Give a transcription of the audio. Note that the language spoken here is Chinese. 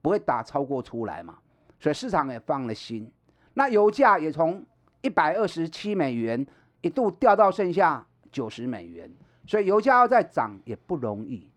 不会打超过出来嘛，所以市场也放了心。那油价也从一百二十七美元一度掉到剩下九十美元，所以油价要再涨也不容易